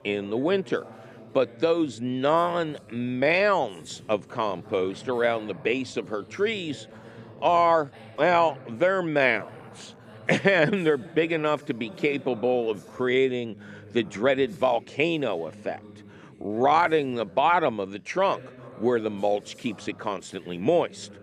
in the winter. But those non mounds of compost around the base of her trees are, well, they're mounds. And they're big enough to be capable of creating the dreaded volcano effect, rotting the bottom of the trunk where the mulch keeps it constantly moist.